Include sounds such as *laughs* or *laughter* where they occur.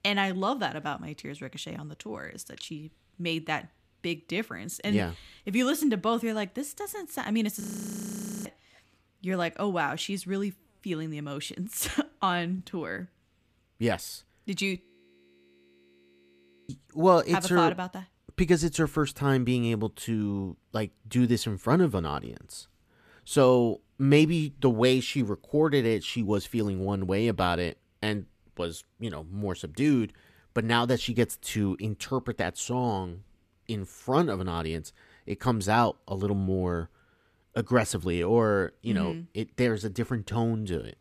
and i love that about my tears ricochet on the tour is that she made that big difference and yeah. if you listen to both you're like this doesn't sound i mean it's the but you're like oh wow she's really feeling the emotions *laughs* on tour yes did you well have a thought her- about that because it's her first time being able to like do this in front of an audience. So maybe the way she recorded it, she was feeling one way about it and was, you know, more subdued. But now that she gets to interpret that song in front of an audience, it comes out a little more aggressively or, you mm-hmm. know, it, there's a different tone to it